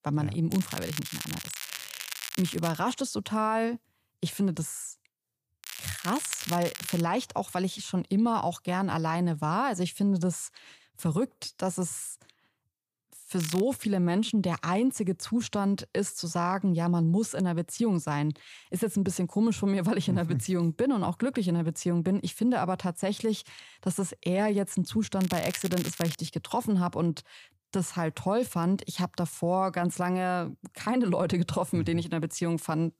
weil man ja. eben unfreiwillig nicht in einer ist. Mich überrascht es total. Ich finde das krass, weil vielleicht auch, weil ich schon immer auch gern alleine war. Also ich finde das verrückt, dass es für so viele Menschen der einzige Zustand ist zu sagen ja man muss in einer Beziehung sein ist jetzt ein bisschen komisch von mir weil ich in einer Beziehung bin und auch glücklich in einer Beziehung bin ich finde aber tatsächlich dass das eher jetzt ein Zustand bei Accident ist weil ich dich getroffen habe und das halt toll fand ich habe davor ganz lange keine Leute getroffen mit denen ich in einer Beziehung fand